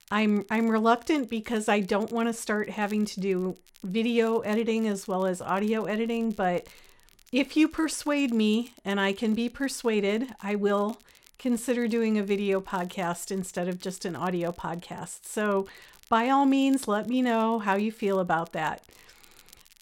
I'm reluctant because I don't want to start having to do video editing as well as audio editing. But if you persuade me, and I can be persuaded, I will consider doing a video podcast instead of just an audio podcast. So, by all means, let me know how you feel about that.